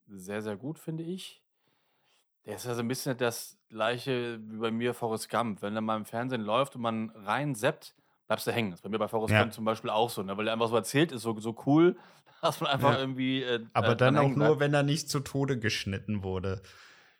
sehr, sehr gut, finde ich. Der ist ja so ein bisschen das Gleiche wie bei mir Forrest Gump. Wenn er mal im Fernsehen läuft und man rein zappt, bleibst du hängen. Das ist bei mir bei Forrest ja. Gump zum Beispiel auch so. Ne? Weil er einfach so erzählt, ist so, so cool, dass man einfach ja. irgendwie... Äh, aber äh, dann, dann auch hängen. nur, wenn er nicht zu Tode geschnitten wurde.